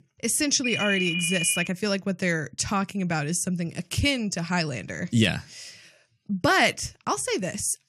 essentially already exists like i feel like what they're talking about is something akin to Highlander yeah but i'll say this